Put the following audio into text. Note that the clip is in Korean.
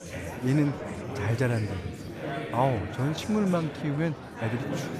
아, 얘는 잘 자란다 그래서. 아전 식물만 키우면 애들이